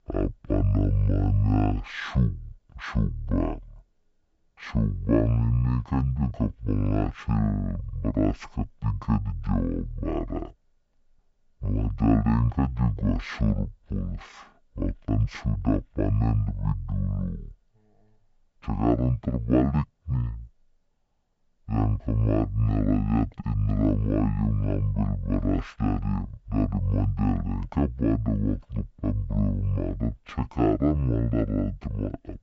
apa namanya Sub Subang. Subang ini kan juga penghasil beras ketiga di Jawa Barat. Majalengka juga surplus bahkan sudah panen lebih dulu. Sekarang terbalik nih. Yang kemarin rakyat Indramayu ngambil beras dari dari Majalengka pada waktu Februari-Maret sekarang malah